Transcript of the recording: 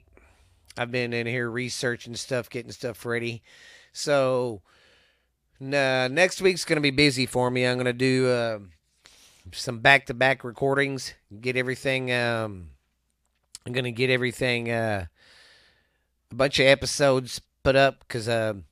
i've been in here researching stuff getting stuff ready so nah, next week's gonna be busy for me i'm gonna do uh, some back-to-back recordings get everything um, i'm gonna get everything uh, a bunch of episodes put up because